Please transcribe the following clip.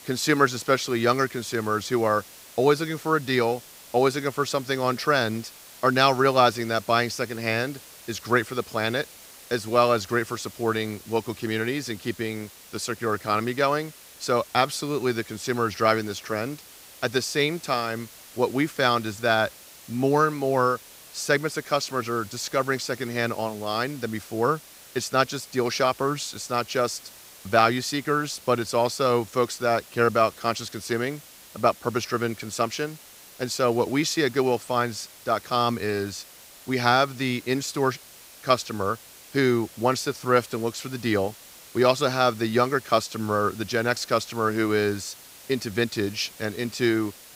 consumers, especially younger consumers who are always looking for a deal, always looking for something on trend, are now realizing that buying secondhand is great for the planet, as well as great for supporting local communities and keeping the circular economy going. So, absolutely, the consumer is driving this trend. At the same time, what we found is that more and more segments of customers are discovering secondhand online than before it's not just deal shoppers it's not just value seekers but it's also folks that care about conscious consuming about purpose driven consumption and so what we see at goodwillfinds.com is we have the in-store customer who wants to thrift and looks for the deal we also have the younger customer the gen x customer who is into vintage and into